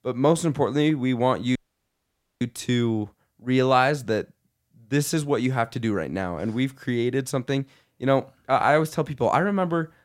but most importantly we want you to realize that this is what you have to do right now and we've created something you know i, I always tell people i remember